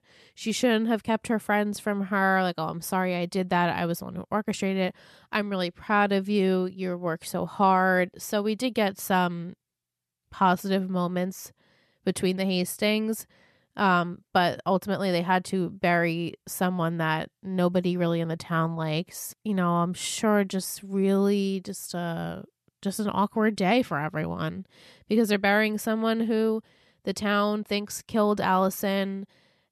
she shouldn't have kept her friends from her, like, oh, I'm sorry I did that. I was the one who orchestrated it. I'm really proud of you. You work so hard. So we did get some positive moments between the Hastings. Um, but ultimately they had to bury someone that nobody really in the town likes. You know, I'm sure just really just uh just an awkward day for everyone. Because they're burying someone who the town thinks killed Allison